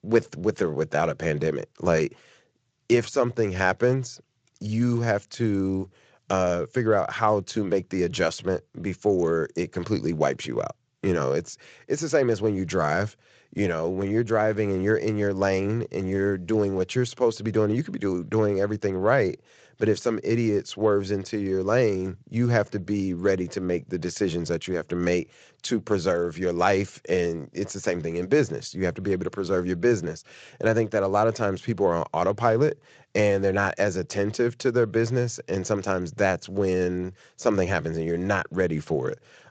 with with or without a pandemic. Like, if something happens, you have to uh, figure out how to make the adjustment before it completely wipes you out. You know, it's it's the same as when you drive. You know, when you're driving and you're in your lane and you're doing what you're supposed to be doing, you could be do, doing everything right. But if some idiot swerves into your lane, you have to be ready to make the decisions that you have to make to preserve your life. And it's the same thing in business you have to be able to preserve your business. And I think that a lot of times people are on autopilot and they're not as attentive to their business. And sometimes that's when something happens and you're not ready for it.